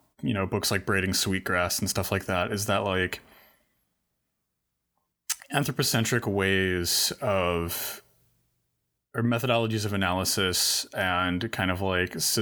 you know books like Braiding Sweetgrass and stuff like that is that like. Anthropocentric ways of or methodologies of analysis and kind of like